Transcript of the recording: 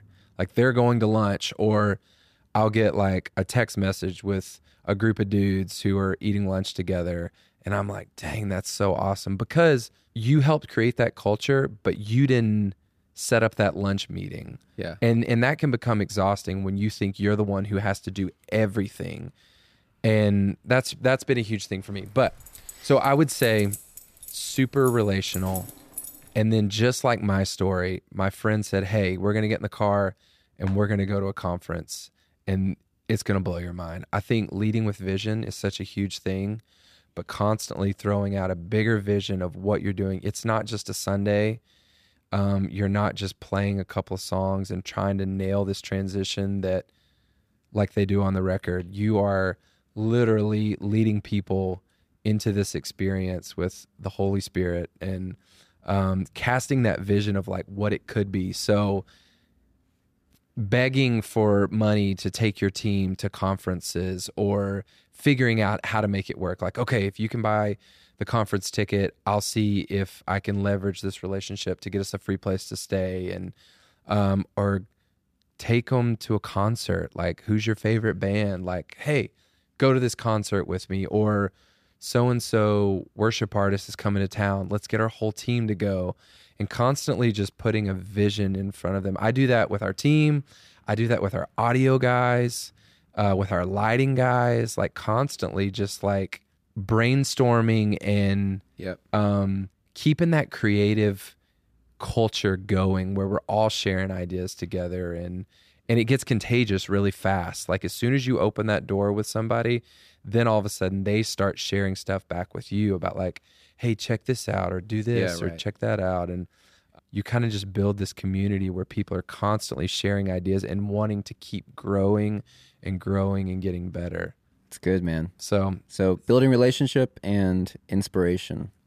Like they're going to lunch, or I'll get like a text message with a group of dudes who are eating lunch together and i'm like dang that's so awesome because you helped create that culture but you didn't set up that lunch meeting yeah and and that can become exhausting when you think you're the one who has to do everything and that's that's been a huge thing for me but so i would say super relational and then just like my story my friend said hey we're going to get in the car and we're going to go to a conference and it's going to blow your mind i think leading with vision is such a huge thing but constantly throwing out a bigger vision of what you're doing. It's not just a Sunday. Um, you're not just playing a couple of songs and trying to nail this transition that like they do on the record, you are literally leading people into this experience with the Holy Spirit and um, casting that vision of like what it could be. So, begging for money to take your team to conferences or figuring out how to make it work like okay if you can buy the conference ticket i'll see if i can leverage this relationship to get us a free place to stay and um or take them to a concert like who's your favorite band like hey go to this concert with me or So and so worship artist is coming to town. Let's get our whole team to go and constantly just putting a vision in front of them. I do that with our team. I do that with our audio guys, uh, with our lighting guys, like constantly just like brainstorming and um, keeping that creative culture going where we're all sharing ideas together and and it gets contagious really fast like as soon as you open that door with somebody then all of a sudden they start sharing stuff back with you about like hey check this out or do this yeah, or right. check that out and you kind of just build this community where people are constantly sharing ideas and wanting to keep growing and growing and getting better it's good man so so building relationship and inspiration